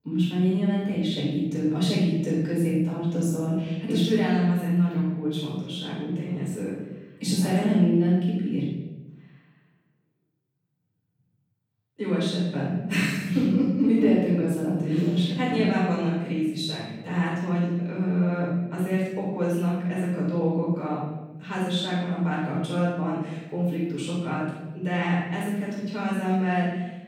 Most már nyilván te is segítő. A segítők közé tartozol. Hát és a türelem az egy nagyon kulcsfontosságú tényező. És a hát szerelem az... mindent kibír. Jó esetben. Mit értünk az alatt, hogy jó esetben? Hát nyilván vannak krízisek. Tehát, hogy ö, azért okoznak ezek a dolgok a házasságban, a párkapcsolatban, konfliktusokat de ezeket, hogyha az ember